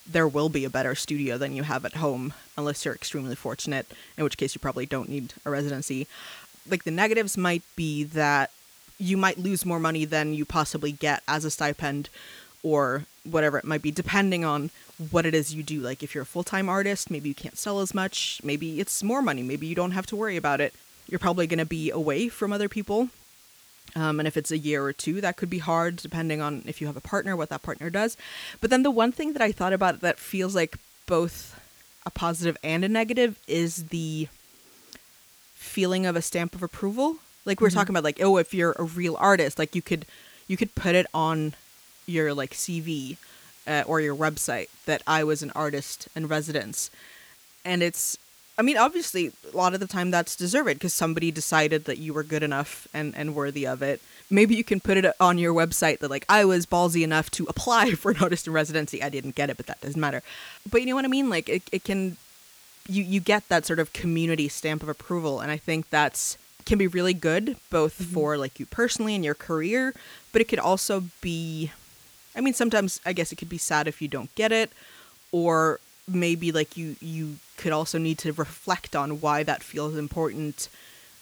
there will be a better studio than you have at home unless you're extremely fortunate in which case you probably don't need a residency like the negatives might be that you might lose more money than you possibly get as a stipend or whatever it might be depending on what it is you do like if you're a full-time artist maybe you can't sell as much maybe it's more money maybe you don't have to worry about it you're probably going to be away from other people um, and if it's a year or two that could be hard depending on if you have a partner what that partner does but then the one thing that i thought about that feels like both a positive and a negative is the feeling of a stamp of approval like we're mm-hmm. talking about like oh if you're a real artist like you could you could put it on your like cv uh, or your website that i was an artist in residence and it's i mean obviously a lot of the time that's deserved because somebody decided that you were good enough and and worthy of it maybe you can put it on your website that like i was ballsy enough to apply for an artist in residency i didn't get it but that doesn't matter but you know what i mean like it, it can you you get that sort of community stamp of approval and i think that's can be really good both mm-hmm. for like you personally and your career but it could also be i mean sometimes i guess it could be sad if you don't get it or maybe like you you could also need to reflect on why that feels important